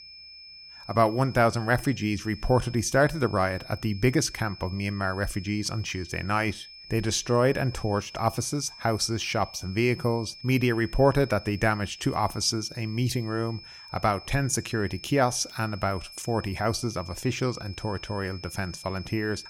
about 1,000 refugees reportedly started the riot at the biggest camp of Myanmar refugees on Tuesday night. They destroyed and torched offices, houses, shops, and vehicles. Media reported that they damaged two offices, a meeting room, about 10 security kiosks, and about 40 houses of officials and territorial defense volunteers,